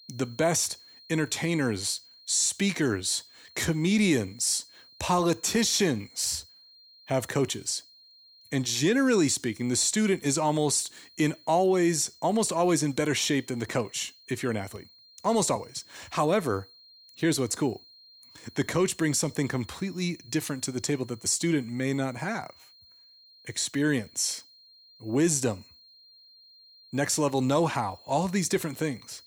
The best entertainers, speakers, comedians, politicians have coaches. And generally speaking, the student is almost in always almost always in better shape than the coach if you're an athlete. Almost always. However, here's what's cool. The coach brings something completely different to the table that the student may not have experience, wisdom, next level know how, all of these different things.